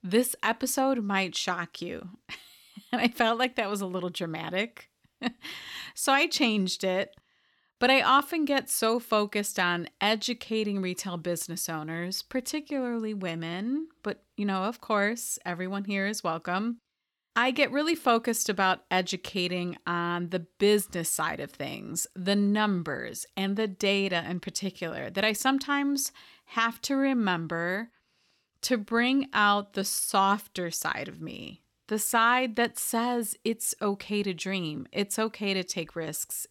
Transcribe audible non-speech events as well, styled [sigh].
This Episode Might Shock You. [laughs] and I felt like that was a little dramatic. [laughs] so I changed it but I often get so focused on educating retail business owners, particularly women, but you know, of course, everyone here is welcome. I get really focused about educating on the business side of things, the numbers and the data in particular that I sometimes have to remember to bring out the softer side of me. The side that says it's okay to dream, it's okay to take risks,